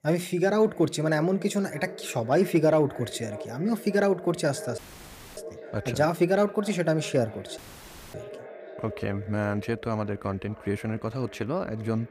আমি figure out করছি মানে এমন কিছু না এটা সবাই ফিগার আউট করছে আর কি আমিও ফিগার আউট করছি আস্তে আস্তে যা ফিগার আউট করছি সেটা আমি শেয়ার করছি আর কি ওকে ম্যাম যেহেতু আমাদের কন্টেন্ট ক্রিয়েশনের কথা হচ্ছিল একজন